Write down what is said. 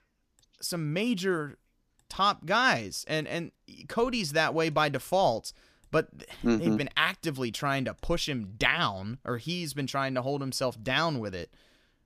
some major top guys, and and Cody's that way by default. But they've been actively trying to push him down, or he's been trying to hold himself down with it,